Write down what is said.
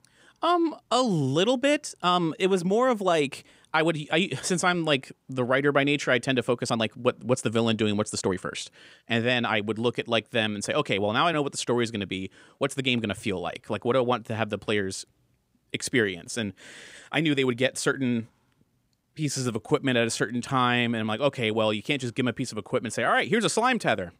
um a little bit um it was more of like i would i since i'm like the writer by nature i tend to focus on like what what's the villain doing what's the story first and then i would look at like them and say okay well now i know what the story is going to be what's the game going to feel like like what do i want to have the players experience and i knew they would get certain pieces of equipment at a certain time and I'm like, okay, well you can't just give them a piece of equipment and say, all right, here's a slime tether.